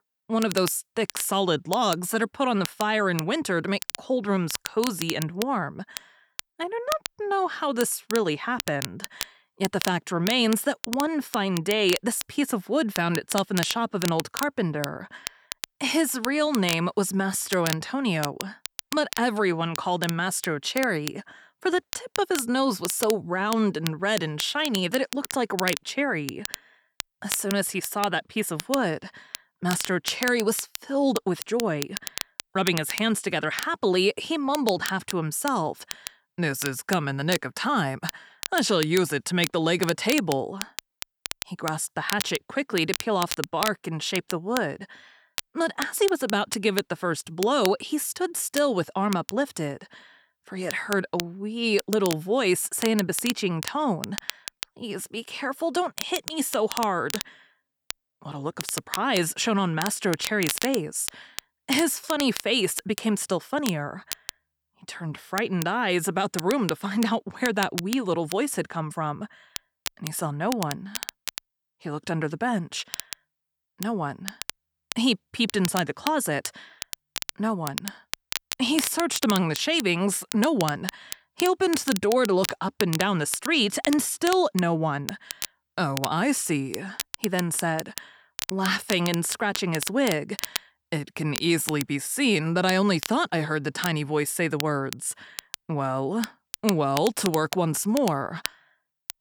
One of those thick, solid logs that are put on the fire in winter to make cold rooms cozy and warm. I do not know how this really happened, yet the fact remains that one fine day this piece of wood found itself in the shop of an old carpenter. His real name was Mastro Antonio, but everyone called him Mastro Cherry, for the tip of his nose was so round and red and shiny that it looked like a ripe cherry. As soon as he saw that piece of wood, Mastro Cherry was filled with joy. Rubbing his hands together happily, he mumbled half to himself, this has come in the nick of time. I shall use it to make the leg of a table. He grasped the hatchet quickly to peel off the bark and shape the wood. But as he was about to give it the first blow, he stood still with arm uplifted, for he had heard a wee little voice say in a beseeching tone, Please be careful, don't hit me so hard. What a look of surprise shone on Mastro Cherry's face! His funny face became still funnier. Turned frightened eyes about the room to find out where that wee little voice had come from. And he saw no one. He looked under the bench. No one. He peeped inside the closet. No one. He searched among the shavings. No one. He opened the door to look up and down the street, and still no one. Oh, I see, he then said, laughing and scratching his wig it can easily be seen that i only thought i heard the tiny voice say the words well well to work once more